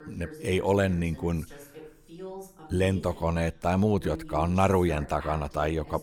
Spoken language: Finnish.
ne ei ole niin kuin lentokoneet tai muut, jotka on narujen takana tai jopa,